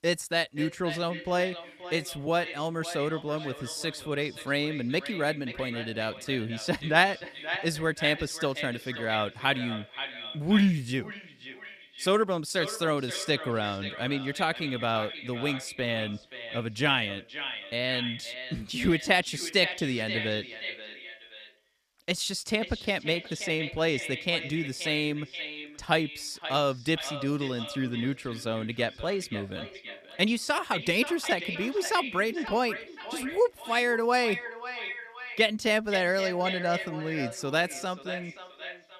It's that neutral zone play. It's what Elmer Soderblom, with his six foot eight frame, and Mickey Redmond pointed it out too. He said that is where Tampa's still trying to figure out how do you what do you do. Soderblom starts throwing his stick around. I mean, you're talking about the wingspan of a giant, and you attach a stick to the end of it. It's just Tampa can't make the same plays. They can't do the same types of dipsy doodling through the neutral zone to get plays moving and you saw how dangerous that could be we saw braden point just whoop fired away getting tampa that early one to nothing lead so that's something